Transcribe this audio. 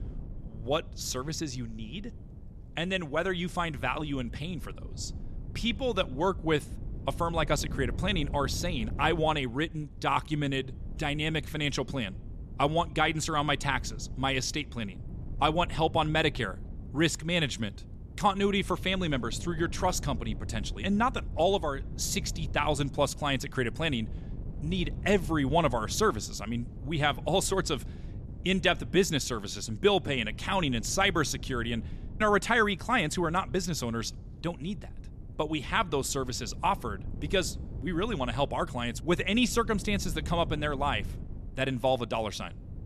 what services you need and then whether you find value in paying for those. People that work with a firm like us at Creative Planning are saying, I want a written, documented, dynamic financial plan. I want guidance around my taxes, my estate planning. I want help on Medicare, risk management. Continuity for family members through your trust company, potentially, and not that all of our sixty thousand plus clients at Creative Planning need every one of our services. I mean, we have all sorts of in-depth business services and bill pay and accounting and cybersecurity. And, and our retiree clients who are not business owners don't need that, but we have those services offered because we really want to help our clients with any circumstances that come up in their life that involve a dollar sign.